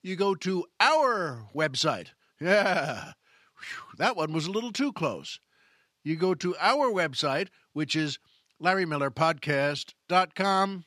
you go to our website. Yeah, Whew, that one was a little too close. You go to our website, which is LarryMillerPodcast.com.